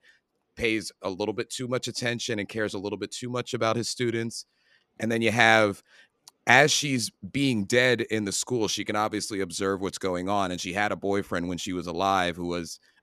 pays a little bit too much attention and cares a little bit too much about his students. And then you have, as she's being dead in the school, she can obviously observe what's going on. And she had a boyfriend when she was alive who was